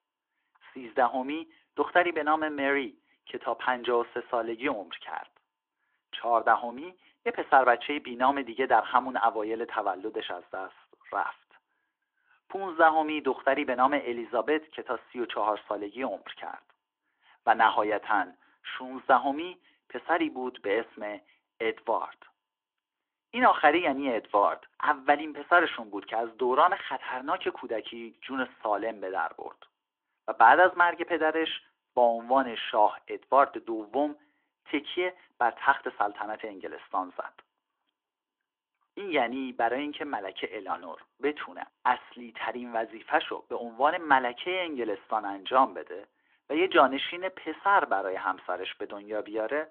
سیزدهمی دختری به نام مری که تا پنجا و سه سالگی عمر کرد چهاردهمی یه پسر بچه بینام دیگه در همون اوایل تولدش از دست رفت پنزدهمی، دختری به نام الیزابت که تا سی و چهار سالگی عمر کرد و نهایتاً شونزدهمی پسری بود به اسم ادوارد این آخری یعنی ادوارد اولین پسرشون بود که از دوران خطرناک کودکی جون سالم به در برد و بعد از مرگ پدرش با عنوان شاه ادوارد دوم تکیه بر تخت سلطنت انگلستان زد این یعنی برای اینکه ملکه الانور بتونه اصلی ترین وظیفه‌شو به عنوان ملکه انگلستان انجام بده و یه جانشین پسر برای همسرش به دنیا بیاره